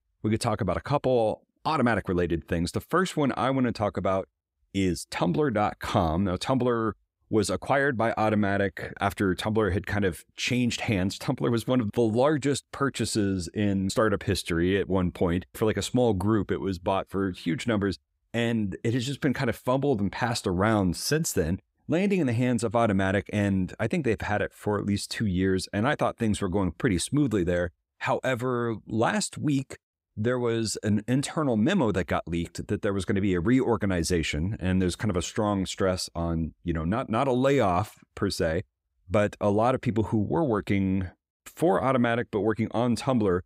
we could talk about a couple automatic related things. The first one I want to talk about is Tumblr.com. Now, Tumblr. Was acquired by Automatic after Tumblr had kind of changed hands. Tumblr was one of the largest purchases in startup history at one point. For like a small group, it was bought for huge numbers. And it has just been kind of fumbled and passed around since then, landing in the hands of Automatic. And I think they've had it for at least two years. And I thought things were going pretty smoothly there. However, last week, there was an internal memo that got leaked that there was going to be a reorganization. And there's kind of a strong stress on, you know, not not a layoff per se, but a lot of people who were working for automatic but working on Tumblr